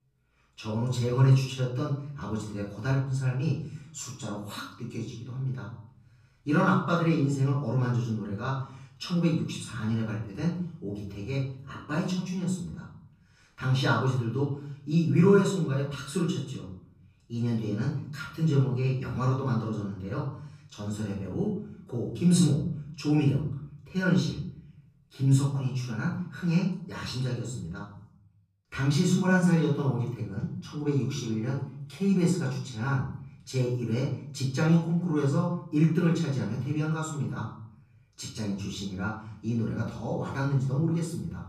전후 재건의 주체였던 아버지들의 고달픈 삶이 숫자로 확 느껴지기도 합니다. 이런 아빠들의 인생을 어루만져 준 노래가 1964년에 발표된 오기택의 아빠의 청춘이었습니다. 당시 아버지들도 이 위로의 손가에 박수를 쳤죠. 2년 뒤에는 같은 제목의 영화로도 만들어졌는데요. 전설의 배우, 고 김승호, 조미령, 태연실, 김석훈이 출연한 흥행 야심작이었습니다. 당시 21살이었던 오기택은 1961년 KBS가 주최한 제1회 직장인 콩쿠르에서 1등을 차지하며 데뷔한 가수입니다. 직장인 출신이라 이 노래가 더 와닿는지도 모르겠습니다.